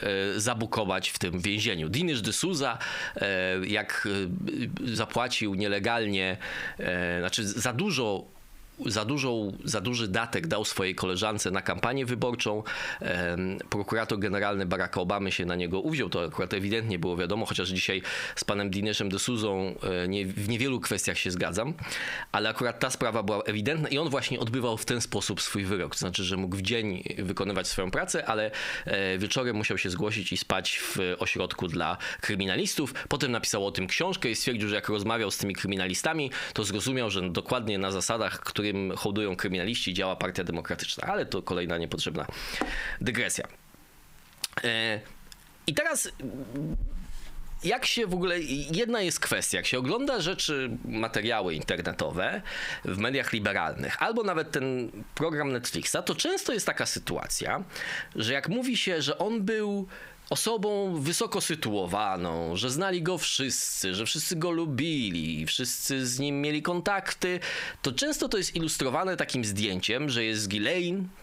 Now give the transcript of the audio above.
zabukować w tym więzieniu. Dinyż Dysuza, jak zapłacił nielegalnie, znaczy za dużo, za, dużą, za duży datek dał swojej koleżance na kampanię wyborczą. Prokurator generalny Barack Obamy się na niego uwziął, to akurat ewidentnie było wiadomo, chociaż dzisiaj z panem Dineszem Suzą w niewielu kwestiach się zgadzam. Ale akurat ta sprawa była ewidentna, i on właśnie odbywał w ten sposób swój wyrok. To znaczy, że mógł w dzień wykonywać swoją pracę, ale wieczorem musiał się zgłosić i spać w ośrodku dla kryminalistów. Potem napisał o tym książkę i stwierdził, że jak rozmawiał z tymi kryminalistami, to zrozumiał, że dokładnie na zasadach, którym hołdują kryminaliści, działa Partia Demokratyczna. Ale to kolejna niepotrzebna dygresja. I teraz. Jak się w ogóle. Jedna jest kwestia, jak się ogląda rzeczy, materiały internetowe w mediach liberalnych, albo nawet ten program Netflixa, to często jest taka sytuacja, że jak mówi się, że on był osobą wysoko sytuowaną, że znali go wszyscy, że wszyscy go lubili, wszyscy z nim mieli kontakty, to często to jest ilustrowane takim zdjęciem, że jest Gillane,